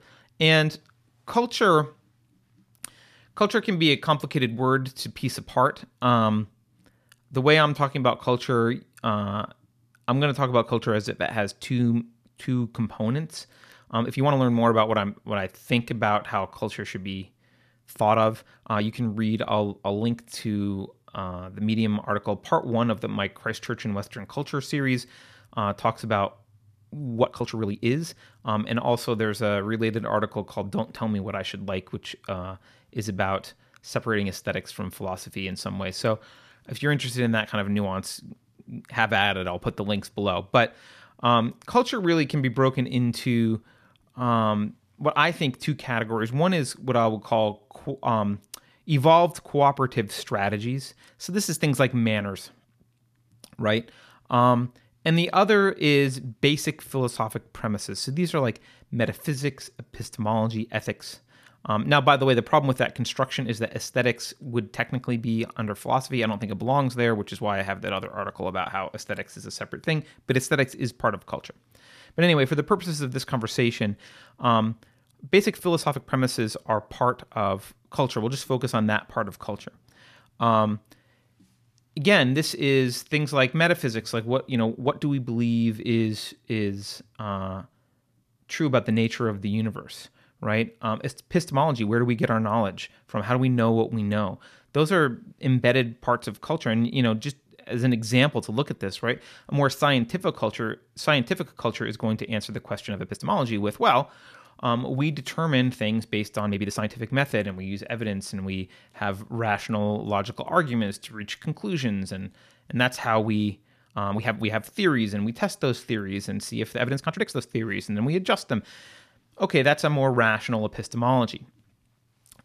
and culture culture can be a complicated word to piece apart um, the way i'm talking about culture uh, i'm going to talk about culture as it that has two, two components. Um, if you want to learn more about what i am what I think about how culture should be thought of, uh, you can read a I'll, I'll link to uh, the medium article part one of the mike christchurch and western culture series uh, talks about what culture really is. Um, and also there's a related article called don't tell me what i should like, which uh, is about separating aesthetics from philosophy in some way. so if you're interested in that kind of nuance, have added, I'll put the links below. But um, culture really can be broken into um, what I think two categories. One is what I would call co- um, evolved cooperative strategies. So this is things like manners, right? Um, and the other is basic philosophic premises. So these are like metaphysics, epistemology, ethics. Um, now, by the way, the problem with that construction is that aesthetics would technically be under philosophy. I don't think it belongs there, which is why I have that other article about how aesthetics is a separate thing. But aesthetics is part of culture. But anyway, for the purposes of this conversation, um, basic philosophic premises are part of culture. We'll just focus on that part of culture. Um, again, this is things like metaphysics, like what you know, what do we believe is is uh, true about the nature of the universe? Right, it's um, epistemology. Where do we get our knowledge from? How do we know what we know? Those are embedded parts of culture. And you know, just as an example to look at this, right? A more scientific culture, scientific culture is going to answer the question of epistemology with, well, um, we determine things based on maybe the scientific method, and we use evidence, and we have rational, logical arguments to reach conclusions, and and that's how we um, we have we have theories, and we test those theories, and see if the evidence contradicts those theories, and then we adjust them. Okay, that's a more rational epistemology.